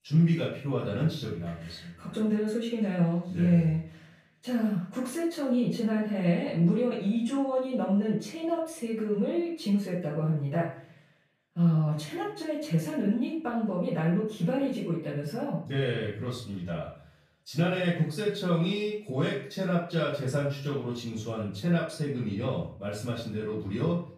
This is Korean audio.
준비가 필요하다는 지적이 나오고 있습니다. 걱정되는 소식이네요. 네. 예. 자, 국세청이 지난 해 무려 2조 원이 넘는 체납 세금을 징수했다고 합니다. 어, 체납자의 재산 은닉 방법이 날로 기발해지고 있다면서요? 네, 그렇습니다. 지난해 국세청이 고액 체납자 재산 추적으로 징수한 체납 세금이어 말씀하신대로 무려